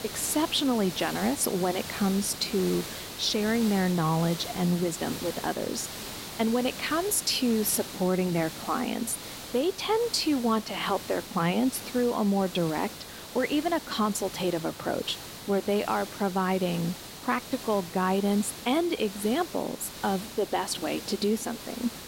exceptionally generous when it comes to sharing their knowledge and wisdom with others. And when it comes to supporting their clients, they tend to want to help their clients through a more direct or even a consultative approach where they are providing. Practical guidance and examples of the best way to do something.